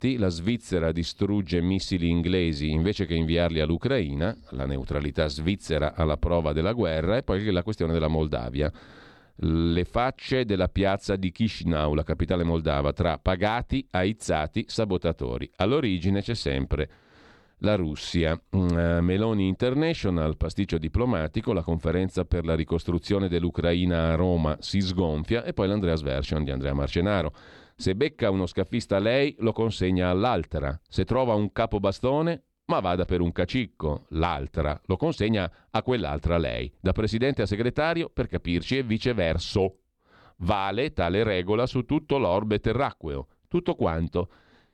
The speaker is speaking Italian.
la Svizzera distrugge missili inglesi invece che inviarli all'Ucraina, la neutralità svizzera alla prova della guerra e poi la questione della Moldavia. Le facce della piazza di Chisinau, la capitale moldava, tra pagati, aizzati, sabotatori. All'origine c'è sempre la Russia. Meloni International, pasticcio diplomatico, la conferenza per la ricostruzione dell'Ucraina a Roma si sgonfia e poi l'Andrea Sversion di Andrea Marcenaro. Se becca uno scaffista lei, lo consegna all'altra. Se trova un capobastone... Ma vada per un cacicco, l'altra lo consegna a quell'altra lei. Da presidente a segretario, per capirci, e viceverso Vale tale regola su tutto l'orbe terracqueo. Tutto quanto.